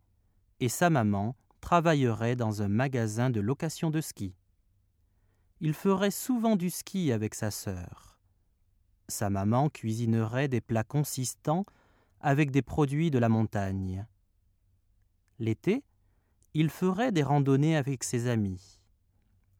et sa maman travaillerait dans un magasin de location de ski. Il ferait souvent du ski avec sa sœur. Sa maman cuisinerait des plats consistants avec des produits de la montagne. L'été, il ferait des randonnées avec ses amis.